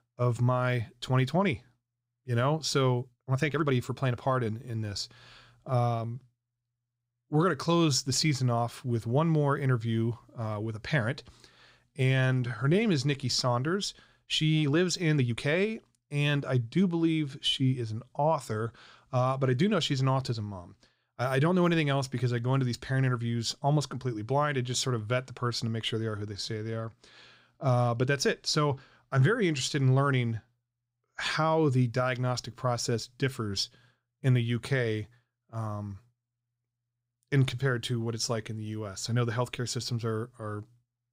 of my 2020, you know? So I wanna thank everybody for playing a part in, in this. Um, we're gonna close the season off with one more interview uh, with a parent. And her name is Nikki Saunders. She lives in the UK and I do believe she is an author, uh, but I do know she's an autism mom. I, I don't know anything else because I go into these parent interviews almost completely blind and just sort of vet the person to make sure they are who they say they are. Uh, but that's it. So I'm very interested in learning how the diagnostic process differs in the UK um, in compared to what it's like in the U.S. I know the healthcare systems are are